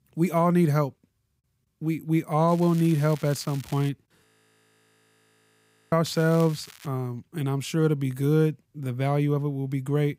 we all need help we we all will need help at some point. ourselves, um, and I'm sure it'll be good. The value of it will be great,